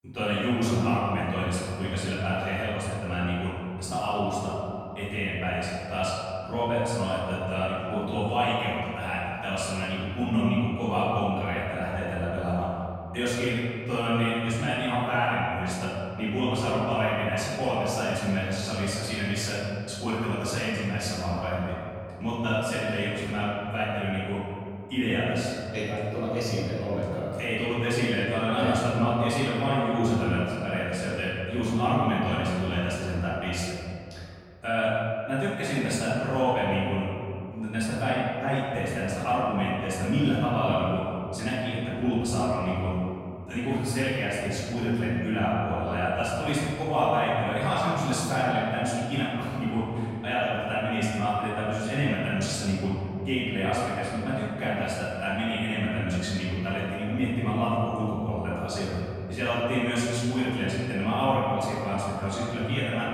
toinen Juuson argumentoinnista, että kuinka sillä pääsee helposti tämän, niin kuin, tästä alusta eteenpäin. Ja sitten taas Ruope sanoi, että, tämä, niin kuin, tuo vaikeutta tähän, että pitää olla semmoinen niin kuin, kunnon niin kuin, kova konkari, että lähtee tällä pelaamaan. Joskin, tuota, niin, jos mä en ihan väärin muista, niin Bulbasaur on parempi näissä kolmessa ensimmäisessä salissa, siinä missä Squirtilla on tässä ensimmäisessä vaan parempi. Mutta se nyt ei ollut tämä väittely niin kuin, idea tässä. Ei taitu tulla esille ollenkaan. Ei tullut esille, että Ei. Annostaa, että mä otin esille vain Juusa että se pärjää tässä, joten Juusan argumentoinnista tulee tästä sentään piste. Öö, mä tykkäsin tästä Roopen niin kuin, näistä väitteistä, näistä argumenteista, millä tavalla niin kuin, se näki, että Bulbasaur on niin kuin, niin kuin selkeästi Squirtlen yläpuolella, ja tästä tuli sitten kovaa väittelyä ihan semmoiselle sfäärille, mitä en olisi ikinä niin kuin, ajatellut, että tämä menisi, mä ajattelin, että tämä pysyisi enemmän tämmöisessä niin kuin, gameplay-aspekteissa, mutta mä tykkään tästä, että tämä meni enemmän tämmöiseksi, niin kuin tämä alettiin niin kuin miettimään laatikon ulkopuolella näitä asioita. Ja siellä otettiin myös Squirtlen sitten nämä aurinkolasit kanssa, mitkä on siis kyllä